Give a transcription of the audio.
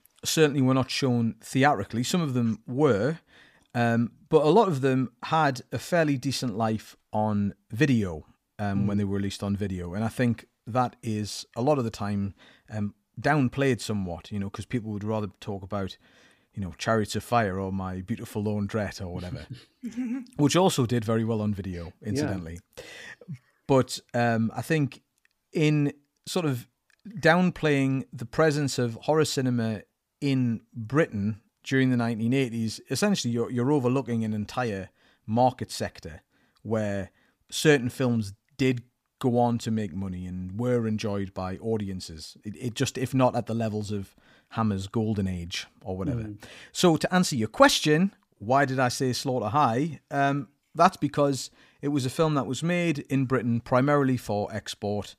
certainly were not shown theatrically. Some of them were, um, but a lot of them had a fairly decent life on video. Um, mm. When they were released on video. And I think that is a lot of the time um, downplayed somewhat, you know, because people would rather talk about, you know, Chariots of Fire or My Beautiful Laundrette or whatever, which also did very well on video, incidentally. Yeah. But um, I think in sort of downplaying the presence of horror cinema in Britain during the 1980s, essentially you're, you're overlooking an entire market sector where certain films. Did go on to make money and were enjoyed by audiences. It, it just, if not at the levels of Hammer's Golden Age or whatever. Mm. So to answer your question, why did I say Slaughter High? Um, that's because it was a film that was made in Britain primarily for export,